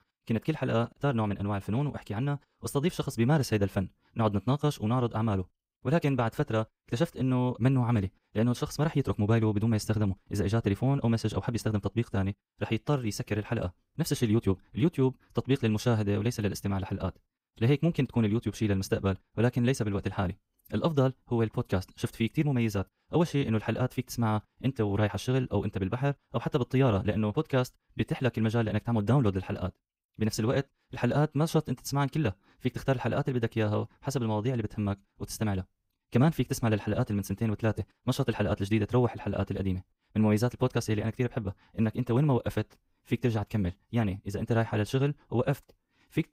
كانت كل حلقة اختار نوع من أنواع الفنون وأحكي عنها واستضيف شخص بيمارس هيدا الفن نقعد نتناقش ونعرض اعماله ولكن بعد فترة اكتشفت انه منو عملي لانه الشخص ما راح يترك موبايله بدون ما يستخدمه اذا اجاه تلفون او مسج او حب يستخدم تطبيق تاني راح يضطر يسكر الحلقة نفس الشي اليوتيوب اليوتيوب تطبيق للمشاهدة وليس للاستماع لحلقات لهيك ممكن تكون اليوتيوب شي للمستقبل ولكن ليس بالوقت الحالي الافضل هو البودكاست شفت فيه كتير مميزات أول شيء إنه الحلقات فيك تسمعها أنت ورايح الشغل أو أنت بالبحر أو حتى بالطيارة لأنه بودكاست بتحلك المجال لأنك تعمل داونلود للحلقات بنفس الوقت الحلقات ما شرط أنت تسمعها كلها فيك تختار الحلقات اللي بدك إياها حسب المواضيع اللي بتهمك وتستمع لها كمان فيك تسمع للحلقات من سنتين وثلاثة ما شرط الحلقات الجديدة تروح الحلقات القديمة من مميزات البودكاست اللي انا كتير بحبها انك انت وين ما وقفت فيك ترجع تكمل يعني اذا انت رايح على الشغل ووقفت فيك